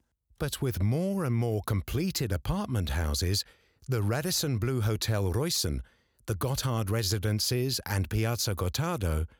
But with more and more completed apartment houses, the Radisson Blue Hotel Roysen, the Gotthard Residences and Piazza Gotthardo,